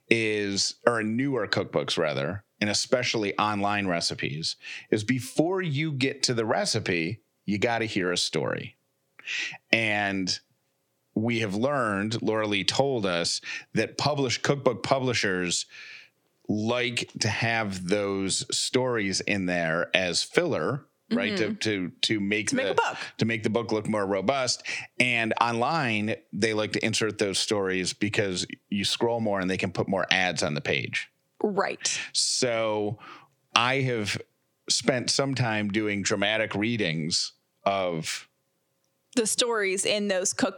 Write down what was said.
is or newer cookbooks rather, and especially online recipes, is before you get to the recipe, you got to hear a story. And we have learned, Laura Lee told us, that published cookbook publishers like to have those stories in there as filler right mm-hmm. to to to make, to, the, make a book. to make the book look more robust, and online they like to insert those stories because you scroll more and they can put more ads on the page right so I have spent some time doing dramatic readings of the stories in those